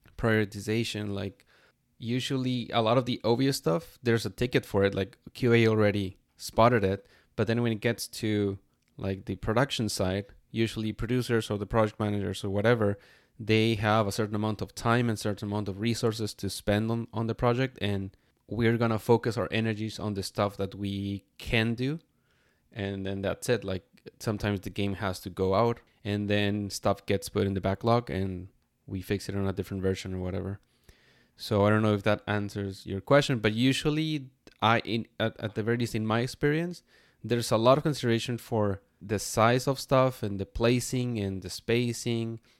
prioritization like usually a lot of the obvious stuff there's a ticket for it like qa already spotted it but then when it gets to like the production side usually producers or the project managers or whatever they have a certain amount of time and certain amount of resources to spend on, on the project and we're going to focus our energies on the stuff that we can do and then that's it like Sometimes the game has to go out and then stuff gets put in the backlog and we fix it on a different version or whatever. So I don't know if that answers your question, but usually I in at, at the very least in my experience, there's a lot of consideration for the size of stuff and the placing and the spacing.